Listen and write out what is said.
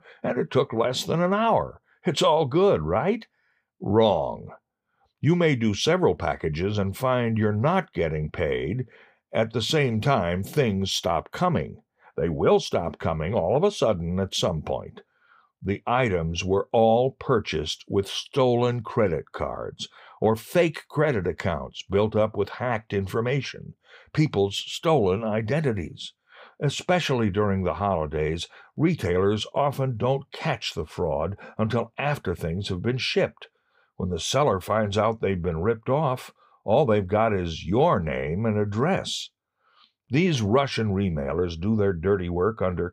and it took less than an hour. It's all good, right? Wrong. You may do several packages and find you're not getting paid, at the same time, things stop coming. They will stop coming all of a sudden at some point. The items were all purchased with stolen credit cards, or fake credit accounts built up with hacked information, people's stolen identities. Especially during the holidays, retailers often don't catch the fraud until after things have been shipped. When the seller finds out they've been ripped off, all they've got is your name and address. These Russian remailers do their dirty work under